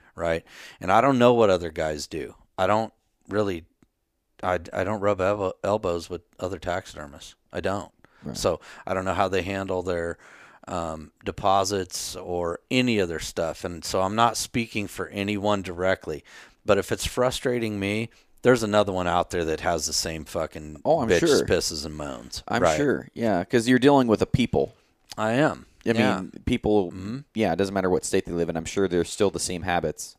right? And I don't know what other guys do. I don't really. I, I don't rub elbow, elbows with other taxidermists. I don't. Right. So I don't know how they handle their um, deposits or any other stuff. And so I'm not speaking for anyone directly. But if it's frustrating me, there's another one out there that has the same fucking oh, I'm bitches, sure. pisses and moans. I'm right. sure. Yeah. Because you're dealing with a people. I am. I yeah. mean, people, mm-hmm. yeah, it doesn't matter what state they live in. I'm sure they're still the same habits.